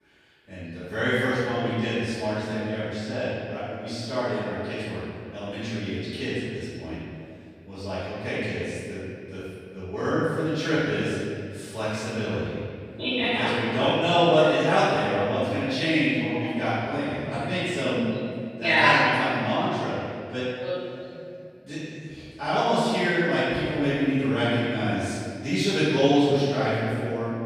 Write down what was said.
and the very first one we did, the smartest thing we ever said right when we started, and our kids were elementary age kids at this point, was like, "Okay, kids, the the the word for the trip is flexibility, yeah. because we don't know what is out there on what's going to change what we've got planned, right?" So that's yeah. kind of become a mantra. But totally. I almost hear like people maybe need to recognize. These are the goals we're striving for.